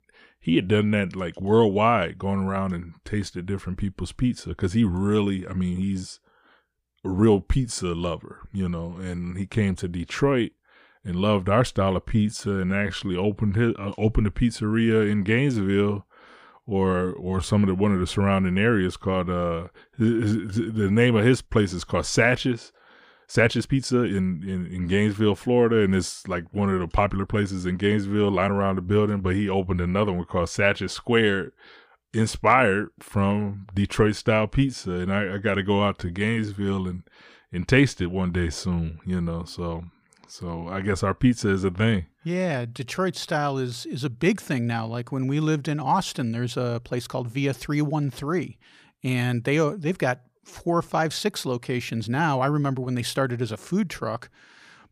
he had done that like worldwide, going around and tasted different people's pizza. Cause he really, I mean, he's a real pizza lover, you know. And he came to Detroit and loved our style of pizza, and actually opened his uh, opened a pizzeria in Gainesville. Or or some of the one of the surrounding areas called uh his, his, the name of his place is called Satchez. Satchez Pizza in, in, in Gainesville, Florida, and it's like one of the popular places in Gainesville, lying around the building. But he opened another one called Satchez Square, inspired from Detroit style pizza. And I, I gotta go out to Gainesville and, and taste it one day soon, you know, so so I guess our pizza is a thing. Yeah, Detroit style is is a big thing now. Like when we lived in Austin, there's a place called Via 313 and they they've got 4 or 5 6 locations now. I remember when they started as a food truck,